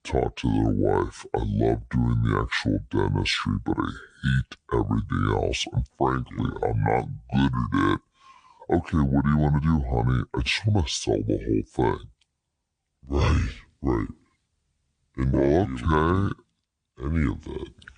talk to their wife i love doing the actual dentistry but i hate everything else and frankly yeah. i'm not good at it okay what do you want to do honey i just want to sell the whole thing right right and well, okay any of that